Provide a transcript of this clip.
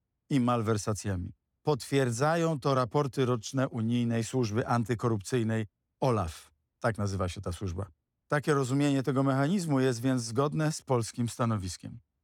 i malwersacjami. Potwierdzają to raporty Roczne Unijnej Służby Antykorupcyjnej OLAF. Tak nazywa się ta służba. Takie rozumienie tego mechanizmu jest więc zgodne z polskim stanowiskiem.